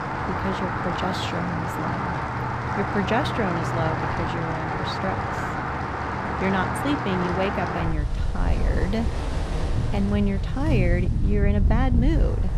because your progesterone is low your progesterone is low because you're under stress. You're not sleeping, you wake up and you're tired. And when you're tired, you're in a bad mood